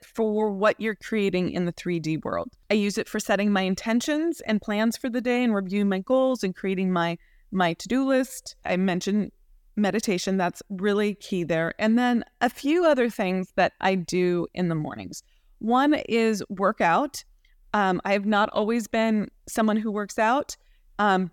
for what you're creating in the 3d world i use it for setting my intentions and plans for the day and reviewing my goals and creating my my to-do list i mentioned meditation that's really key there and then a few other things that i do in the mornings one is workout um, i've not always been someone who works out um,